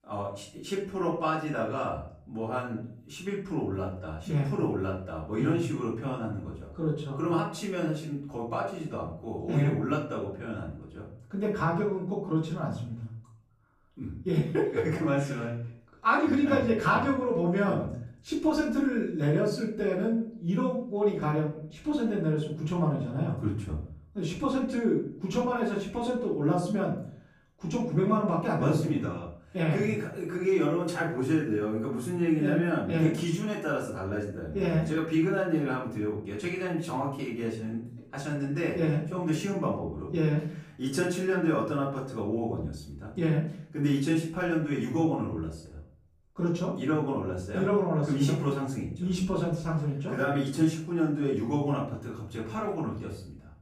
어, 10% 빠지다가, 뭐, 한, 11% 올랐다, 10% 네. 올랐다, 뭐, 이런 네. 식으로 표현하는 거죠. 그렇죠. 그럼 합치면 사실 거의 빠지지도 않고, 오히려 네. 올랐다고 표현하는 거죠. 근데 가격은 꼭 그렇지는 않습니다. 음. 예. 그말씀을 아니, 그러니까 네. 이제 가격으로 네. 보면, 어. 10%를 내렸을 때는 1억 원이 가령, 10% 내렸으면 9천만 원이잖아요. 그렇죠. 9천만 원에서 10% 올랐으면 9,900만 원밖에 안 되거든요. 맞습니다. 예. 그게 그게 여러분 잘 보셔야 돼요. 그러니까 무슨 얘기냐면 이게 기준에 따라서 달라진다는 거예요. 제가 비근한 얘기를 한번 드려 볼게요. 최 기자님 정확히 얘기하시는 하셨는데 조금 예. 더 쉬운 방법으로. 예. 2007년도에 어떤 아파트가 5억 원이었습니다. 예. 근데 2018년도에 6억 원을 올랐어요. 그렇죠? 1억 원 올랐어요. 1억 원 올랐습니다. 그20% 상승했죠. 20% 상승했죠? 그다음에 2019년도에 6억 원 아파트가 갑자기 8억 원으로 뛰었습니다.